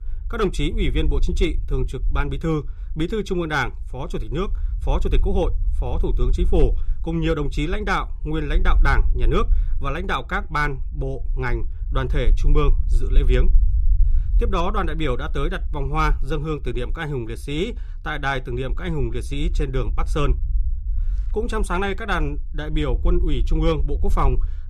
các đồng chí ủy viên bộ chính trị thường trực ban bí thư bí thư trung ương đảng phó chủ tịch nước phó chủ tịch quốc hội phó thủ tướng chính phủ cùng nhiều đồng chí lãnh đạo nguyên lãnh đạo đảng nhà nước và lãnh đạo các ban bộ ngành đoàn thể trung ương dự lễ viếng tiếp đó đoàn đại biểu đã tới đặt vòng hoa dân hương tưởng niệm các anh hùng liệt sĩ tại đài tưởng niệm các anh hùng liệt sĩ trên đường bắc sơn cũng trong sáng nay các đoàn đại biểu quân ủy trung ương bộ quốc phòng